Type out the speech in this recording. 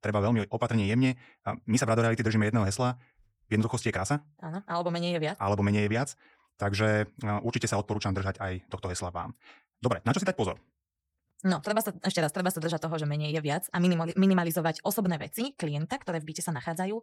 treba veľmi opatrne jemne. A my sa v Rado Reality držíme jedného hesla. V jednoduchosti je krása. Áno, alebo menej je viac. Alebo menej je viac. Takže no, určite sa odporúčam držať aj tohto hesla vám. Dobre, na čo si dať pozor? No, treba sa, ešte raz, treba sa držať toho, že menej je viac a minimali, minimalizovať osobné veci klienta, ktoré v byte sa nachádzajú.